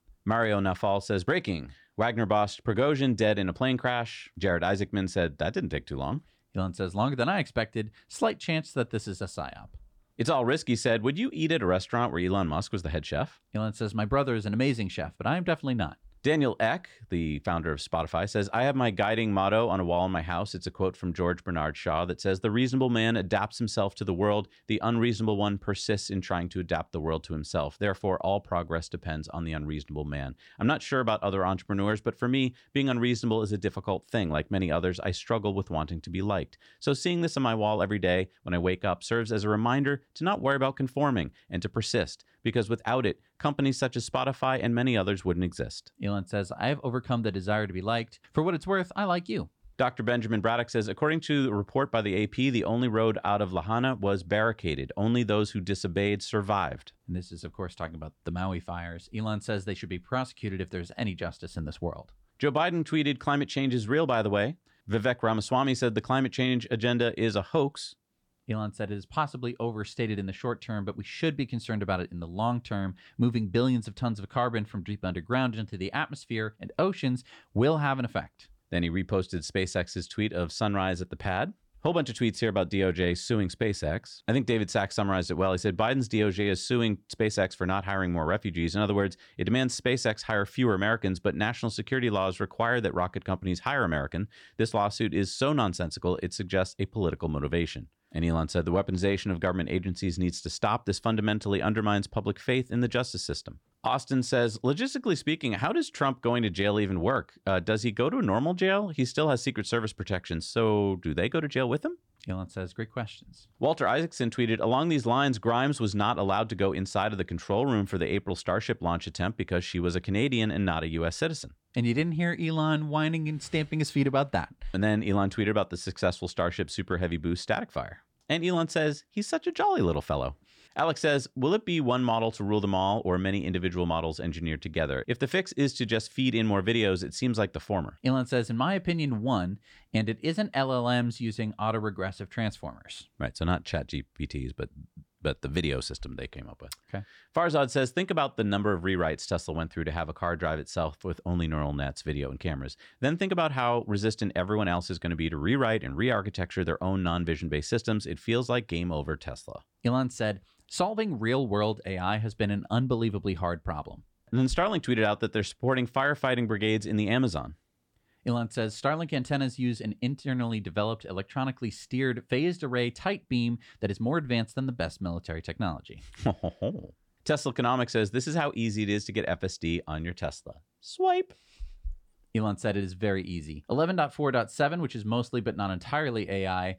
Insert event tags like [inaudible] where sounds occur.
Mario Nafal says breaking. Wagner bossed Prigozhin dead in a plane crash. Jared Isaacman said that didn't take too long. Elon says longer than I expected. Slight chance that this is a psyop. It's all risky said, would you eat at a restaurant where Elon Musk was the head chef? Elon says, my brother is an amazing chef, but I am definitely not. Daniel Eck, the founder of Spotify, says, I have my guiding motto on a wall in my house. It's a quote from George Bernard Shaw that says, The reasonable man adapts himself to the world. The unreasonable one persists in trying to adapt the world to himself. Therefore, all progress depends on the unreasonable man. I'm not sure about other entrepreneurs, but for me, being unreasonable is a difficult thing. Like many others, I struggle with wanting to be liked. So seeing this on my wall every day when I wake up serves as a reminder to not worry about conforming and to persist. Because without it, companies such as Spotify and many others wouldn't exist. Elon says, I have overcome the desire to be liked. For what it's worth, I like you. Dr. Benjamin Braddock says, according to a report by the AP, the only road out of Lahana was barricaded. Only those who disobeyed survived. And this is, of course, talking about the Maui fires. Elon says they should be prosecuted if there's any justice in this world. Joe Biden tweeted, Climate change is real, by the way. Vivek Ramaswamy said the climate change agenda is a hoax. Elon said it is possibly overstated in the short term but we should be concerned about it in the long term. moving billions of tons of carbon from deep underground into the atmosphere and oceans will have an effect. Then he reposted SpaceX's tweet of Sunrise at the pad. whole bunch of tweets here about DOJ suing SpaceX. I think David Sachs summarized it well he said Biden's DOJ is suing SpaceX for not hiring more refugees. in other words, it demands SpaceX hire fewer Americans but national security laws require that rocket companies hire American. This lawsuit is so nonsensical it suggests a political motivation. And Elon said, the weaponization of government agencies needs to stop. This fundamentally undermines public faith in the justice system. Austin says, logistically speaking, how does Trump going to jail even work? Uh, does he go to a normal jail? He still has Secret Service protections, so do they go to jail with him? Elon says, great questions. Walter Isaacson tweeted, along these lines, Grimes was not allowed to go inside of the control room for the April Starship launch attempt because she was a Canadian and not a U.S. citizen. And you didn't hear Elon whining and stamping his feet about that. And then Elon tweeted about the successful Starship Super Heavy Boost static fire. And Elon says, he's such a jolly little fellow. Alex says, will it be one model to rule them all or many individual models engineered together? If the fix is to just feed in more videos, it seems like the former. Elon says, in my opinion, one, and it isn't LLMs using autoregressive transformers. Right, so not ChatGPTs, but. But the video system they came up with. Okay. Farzad says think about the number of rewrites Tesla went through to have a car drive itself with only neural nets, video, and cameras. Then think about how resistant everyone else is going to be to rewrite and re architecture their own non vision based systems. It feels like game over, Tesla. Elon said, solving real world AI has been an unbelievably hard problem. And then Starling tweeted out that they're supporting firefighting brigades in the Amazon. Elon says Starlink antennas use an internally developed, electronically steered phased array tight beam that is more advanced than the best military technology. [laughs] Tesla Economics says this is how easy it is to get FSD on your Tesla. Swipe. Elon said it is very easy. 11.4.7, which is mostly but not entirely AI,